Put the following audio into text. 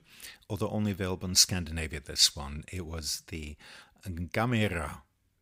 although only available in Scandinavia. This one it was the gamera,